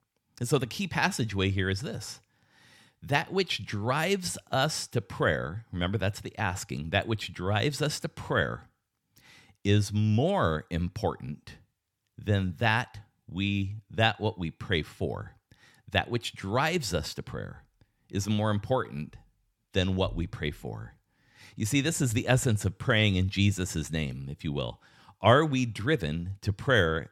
And so the key passageway here is this: That which drives us to prayer remember that's the asking, that which drives us to prayer is more important than that we that what we pray for. That which drives us to prayer is more important. Than what we pray for. You see, this is the essence of praying in Jesus' name, if you will. Are we driven to prayer